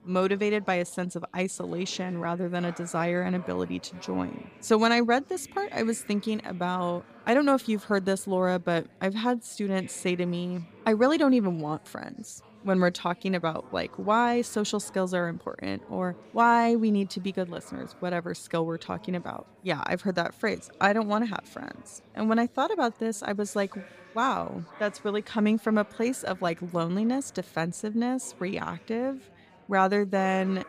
Motivated by a sense of isolation rather than a desire and ability to join. So, when I read this part, I was thinking about I don't know if you've heard this, Laura, but I've had students say to me, I really don't even want friends when we're talking about like why social skills are important or why we need to be good listeners, whatever skill we're talking about. Yeah, I've heard that phrase, I don't want to have friends. And when I thought about this, I was like, wow, that's really coming from a place of like loneliness, defensiveness, reactive. Rather than,